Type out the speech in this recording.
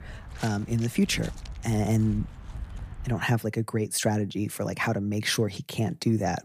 um, in the future. And, and i don't have like a great strategy for like how to make sure he can't do that